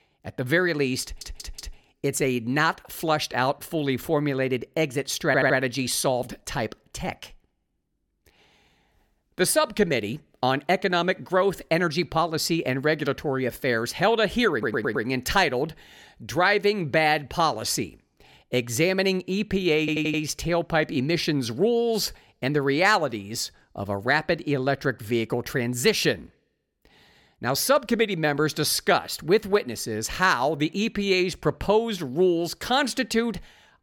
At the very least, it's a not flushed out, fully formulated exit strategy solved type tech. The Subcommittee on Economic Growth, Energy Policy, and Regulatory Affairs held a hearing entitled Driving Bad Policy, examining EPA's tailpipe emissions rules and the realities of a rapid electric vehicle transition. Now, subcommittee members discussed with witnesses how the EPA's proposed rules constitute